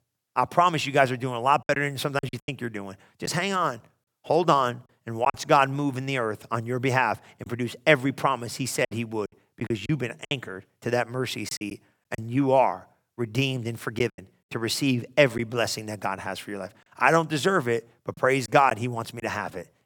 I promise you guys are doing a lot better than sometimes you think you're doing. Just hang on, hold on, and watch God move in the earth on your behalf and produce every promise He said He would because you've been anchored to that mercy seat and you are redeemed and forgiven to receive every blessing that God has for your life. I don't deserve it, but praise God, He wants me to have it.